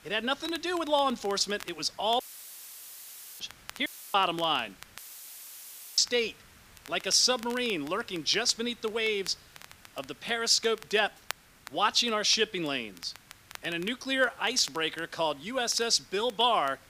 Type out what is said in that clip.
It had nothing to do with law enforcement. It was all espionage. Here's bottom line state, like a submarine, lurking just beneath the waves of the periscope depth, watching our shipping lanes. And a nuclear icebreaker called USS Bill Barr